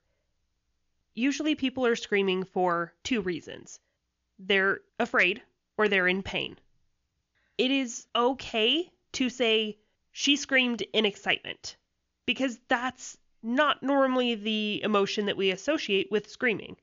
Usually, people are screaming for two reasons. They're afraid or they're in pain. It is okay to say, she screamed in excitement, because that's not normally the emotion that we associate with screaming,